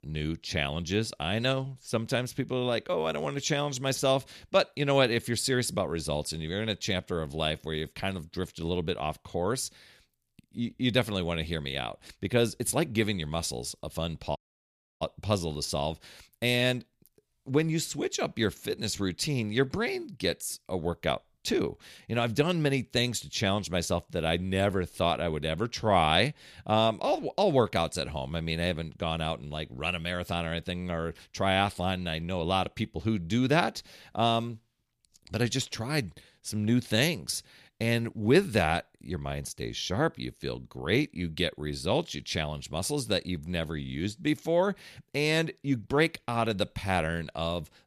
new challenges i know sometimes people are like oh i don't want to challenge myself but you know what if you're serious about results and you're in a chapter of life where you've kind of drifted a little bit off course you, you definitely want to hear me out because it's like giving your muscles a fun pu- puzzle to solve and when you switch up your fitness routine, your brain gets a workout too. You know, I've done many things to challenge myself that I never thought I would ever try. Um, all, all workouts at home. I mean, I haven't gone out and like run a marathon or anything or triathlon. And I know a lot of people who do that, um, but I just tried some new things. And with that, your mind stays sharp. You feel great. You get results. You challenge muscles that you've never used before, and you break out of the pattern of